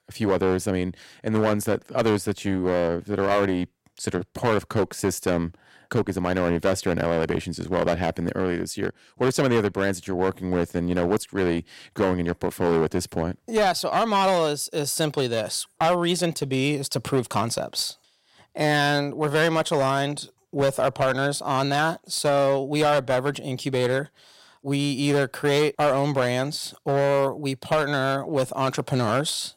a few others. I mean, and the ones that others that you uh, that are already sort of part of Coke system. Coke is a minority investor in LLA Bations as well. That happened early this year. What are some of the other brands that you're working with? And you know, what's really growing in your portfolio at this point? Yeah. So our model is is simply this. Our reason to be is to prove concepts, and we're very much aligned with our partners on that. So, we are a beverage incubator. We either create our own brands or we partner with entrepreneurs.